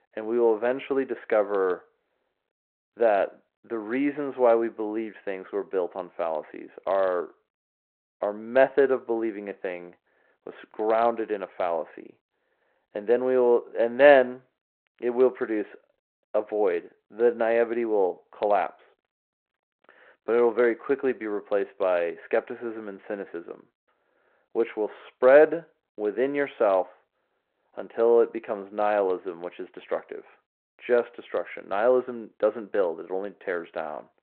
and we will eventually discover that the reasons why we believed things were built on fallacies our our method of believing a thing was grounded in a fallacy and then we will and then it will produce Avoid the naivety will collapse, but it will very quickly be replaced by skepticism and cynicism, which will spread within yourself until it becomes nihilism, which is destructive just destruction. Nihilism doesn't build, it only tears down.